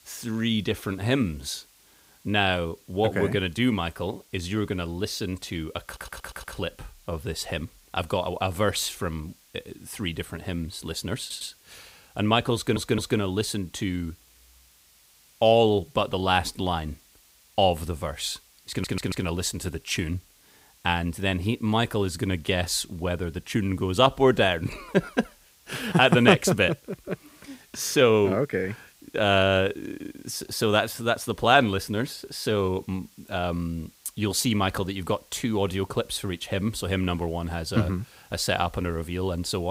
three different hymns. Now, what okay. we're going to do, Michael, is you're going to listen to a clip of this hymn. I've got a, a verse from three different hymns, listeners, and Michael's going to listen to all but the last line of the verse he's going to listen to the tune and then he michael is going to guess whether the tune goes up or down at the next bit so okay uh, so that's that's the plan listeners so um, you'll see michael that you've got two audio clips for each hymn so hymn number one has a, mm-hmm. a setup and a reveal and so